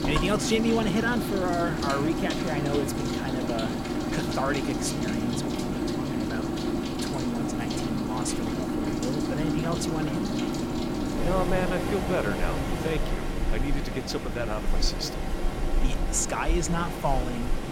anything else jamie you want to hit on for our, our recap here i know it's been kind of a cathartic experience, hopefully talking about the 21 to 19 loss for the Buffalo Bills. But anything else you want to hit on? No, man, I feel better now. Thank you. I needed to get some of that out of my system. The the sky is not falling.